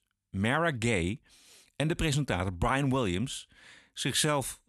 Mara Gay en de presentator Brian Williams... zichzelf